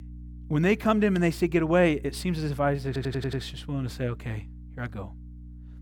when they come to him and they say, Get away, it seems as if Isaac's just willing to say, Okay, here I go.